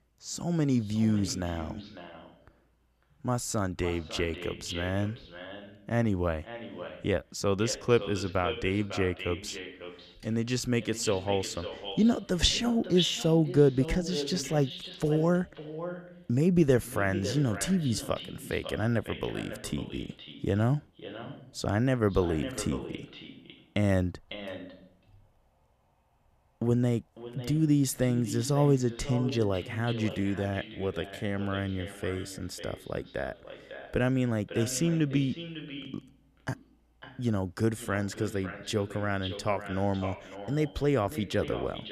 So many views now. My son, Dave Jacobs, man. Anyway, yeah, so this clip is about Dave Jacobs, and they just make it so wholesome. You know, the show is so good because it's just like four. Maybe they're friends. You know, TV's fucking fake, and I never believe TV, you know? So I never believe TV. And. When they do these things, there's always a tinge of like, how'd you do that with a camera in your face and stuff like that? But I mean, like, they seem to be, you know, good friends because they joke around and talk normal and they play off each other well,